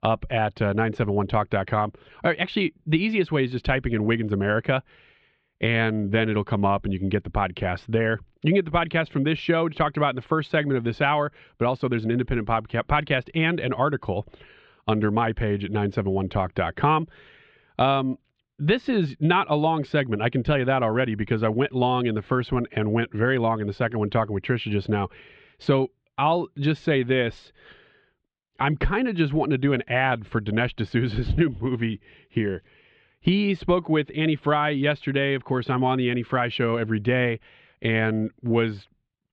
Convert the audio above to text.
Up at uh, 971talk.com. Right, actually, the easiest way is just typing in Wiggins America and then it'll come up and you can get the podcast there. You can get the podcast from this show, talked about in the first segment of this hour, but also there's an independent podcast and an article under my page at 971talk.com. Um, this is not a long segment. I can tell you that already because I went long in the first one and went very long in the second one talking with Trisha just now. So I'll just say this. I'm kind of just wanting to do an ad for Dinesh D'Souza's new movie here. He spoke with Annie Fry yesterday. Of course, I'm on the Annie Fry show every day, and was